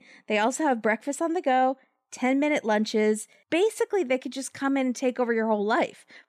They also have breakfast on the go. 10-minute lunches basically they could just come in and take over your whole life